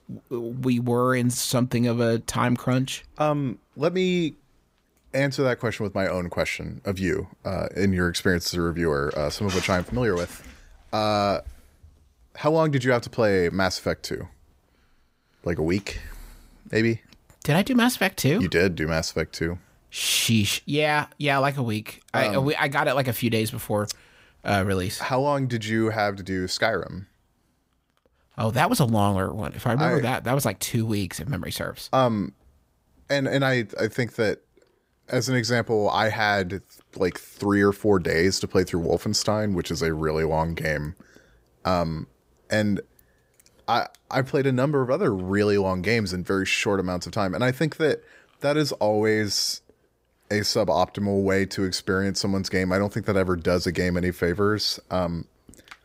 we were in something of a time crunch um let me answer that question with my own question of you uh, in your experience as a reviewer, uh, some of which I'm familiar with uh, how long did you have to play Mass Effect 2 like a week maybe Did I do Mass Effect 2? You did do Mass Effect 2. Sheesh, yeah, yeah, like a week. I, um, a week. I got it like a few days before uh, release. How long did you have to do Skyrim? Oh, that was a longer one. If I remember I, that, that was like two weeks if memory serves. Um, and and I I think that as an example, I had like three or four days to play through Wolfenstein, which is a really long game. Um, and I I played a number of other really long games in very short amounts of time, and I think that that is always a suboptimal way to experience someone's game i don't think that ever does a game any favors um,